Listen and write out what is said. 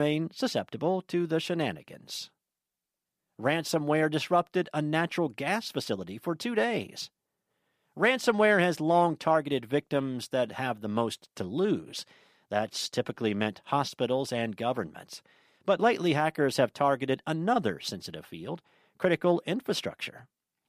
susceptible to the shenanigans. Ransomware disrupted a natural gas facility for two days. Ransomware has long targeted victims that have the most to lose. That's typically meant hospitals and governments. But lately, hackers have targeted another sensitive field critical infrastructure.